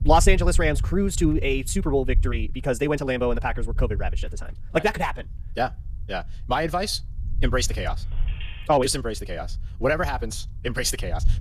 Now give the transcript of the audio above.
Los Angeles Rams cruise to a Super Bowl victory because they went to Lambeau and the Packers were COVID ravaged at the time. Right. Like that could happen. Yeah, yeah. My advice: embrace the chaos. Always, just embrace the chaos. Whatever happens, embrace the chaos